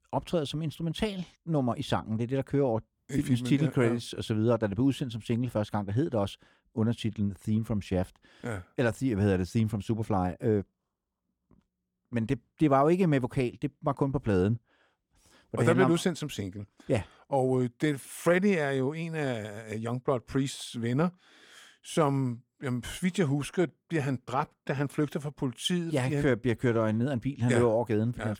optræder som instrumentalnummer i sangen, det er det, der kører over. Det er og så videre. Da det blev udsendt som single første gang, der hed det også Undertitlen Theme from Shaft, ja. eller hvad hedder det, Theme from Superfly. Øh, men det, det var jo ikke med vokal, det var kun på pladen. Hvor Og det der blev om... udsendt som single. Ja. Og det, Freddy er jo en af Youngblood Priest's venner, som, hvis jeg husker, bliver han dræbt, da han flygter fra politiet. Ja, han kør, bliver kørt øjne ned af en bil, han ja. løber over gaden. Fra ja.